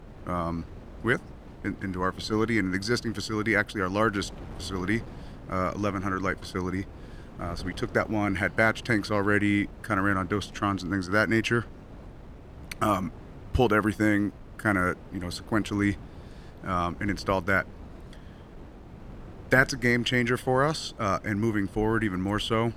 um, with in, into our facility, and an existing facility, actually our largest facility, uh, 1100 light facility. Uh, so we took that one, had batch tanks already, kind of ran on dosatron and things of that nature. Um, pulled everything, kind of you know sequentially, um, and installed that that's a game changer for us uh, and moving forward even more so uh,